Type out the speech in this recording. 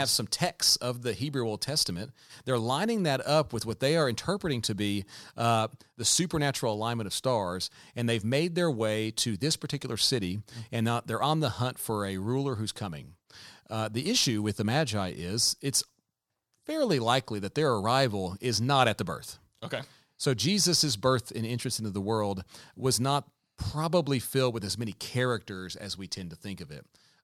some texts of the Hebrew Old Testament. They're lining that up with what they are interpreting to be uh, the supernatural alignment of stars, and they've made their way to this particular city, mm-hmm. and uh, they're on the hunt for a ruler who's coming. Uh, the issue with the Magi is it's fairly likely that their arrival is not at the birth. Okay, so Jesus' birth and entrance into the world was not. Probably filled with as many characters as we tend to think of it.